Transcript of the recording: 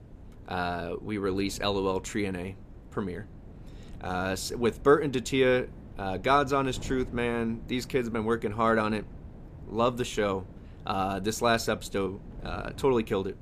uh, we release LOL A premiere. Uh, with Burton D'Atilla. Uh, God's on His truth, man. These kids have been working hard on it. Love the show. Uh, this last episode uh, totally killed it.